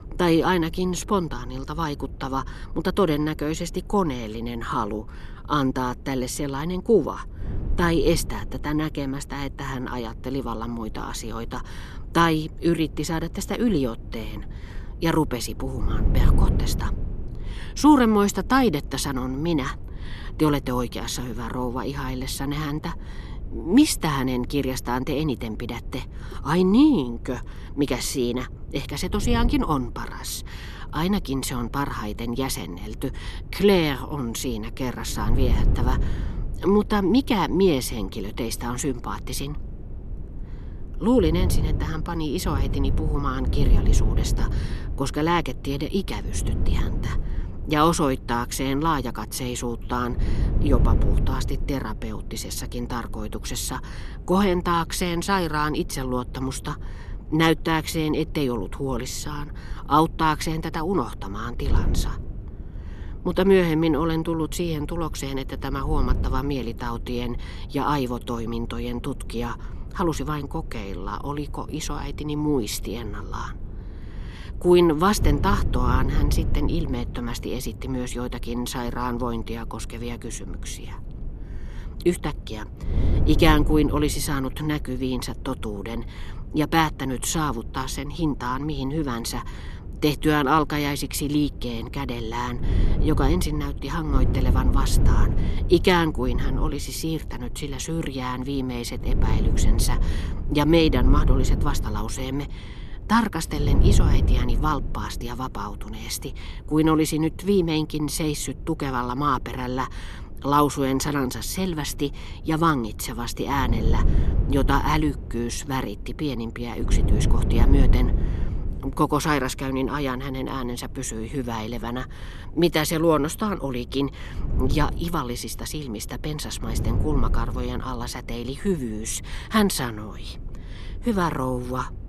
tai ainakin spontaanilta vaikuttava, mutta todennäköisesti koneellinen halu antaa tälle sellainen kuva, tai estää tätä näkemästä, että hän ajatteli vallan muita asioita, tai yritti saada tästä yliotteen ja rupesi puhumaan Berkottesta. Suuremmoista taidetta sanon minä. Te olette oikeassa, hyvä rouva, ihaillessanne häntä. Mistä hänen kirjastaan te eniten pidätte? Ai niinkö? mikä siinä? Ehkä se tosiaankin on paras. Ainakin se on parhaiten jäsennelty. Claire on siinä kerrassaan viehättävä. Mutta mikä mieshenkilö teistä on sympaattisin? Luulin ensin, että hän pani isoäitini puhumaan kirjallisuudesta, koska lääketiede ikävystytti häntä. Ja osoittaakseen laajakatseisuuttaan, jopa puhtaasti terapeuttisessakin tarkoituksessa, kohentaakseen sairaan itseluottamusta, näyttääkseen ettei ollut huolissaan, auttaakseen tätä unohtamaan tilansa. Mutta myöhemmin olen tullut siihen tulokseen, että tämä huomattava mielitautien ja aivotoimintojen tutkija halusi vain kokeilla, oliko isoäitini muisti ennallaan kuin vasten tahtoaan hän sitten ilmeettömästi esitti myös joitakin sairaanvointia koskevia kysymyksiä. Yhtäkkiä ikään kuin olisi saanut näkyviinsä totuuden ja päättänyt saavuttaa sen hintaan mihin hyvänsä, tehtyään alkajaisiksi liikkeen kädellään, joka ensin näytti hangoittelevan vastaan, ikään kuin hän olisi siirtänyt sillä syrjään viimeiset epäilyksensä ja meidän mahdolliset vastalauseemme, tarkastellen isoäitiäni valppaasti ja vapautuneesti, kuin olisi nyt viimeinkin seissyt tukevalla maaperällä, lausuen sanansa selvästi ja vangitsevasti äänellä, jota älykkyys väritti pienimpiä yksityiskohtia myöten. Koko sairaskäynnin ajan hänen äänensä pysyi hyväilevänä, mitä se luonnostaan olikin, ja ivallisista silmistä pensasmaisten kulmakarvojen alla säteili hyvyys. Hän sanoi, hyvä rouva,